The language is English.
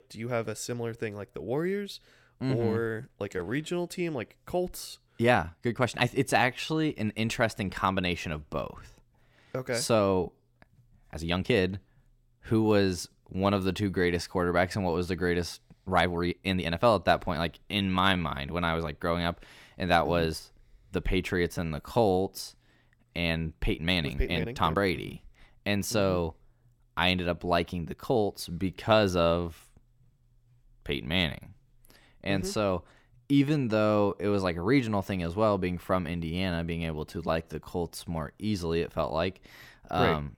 do you have a similar thing like the warriors mm-hmm. or like a regional team like colts yeah good question I th- it's actually an interesting combination of both okay so as a young kid who was one of the two greatest quarterbacks and what was the greatest rivalry in the nfl at that point like in my mind when i was like growing up and that yeah. was the patriots and the colts and peyton manning peyton and manning. tom yeah. brady and so mm-hmm. I ended up liking the Colts because of Peyton Manning. And mm-hmm. so, even though it was like a regional thing as well, being from Indiana, being able to like the Colts more easily, it felt like um,